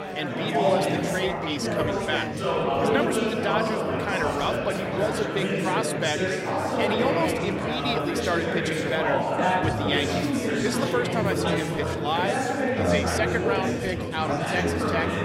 and beater was the trade piece coming back his numbers with the Dodgers were kind of rough, but he was a big prospect, and he almost immediately started pitching better with the Yankees. This is the first time I've seen him pitch live. He's a second round pick out of Texas Tech.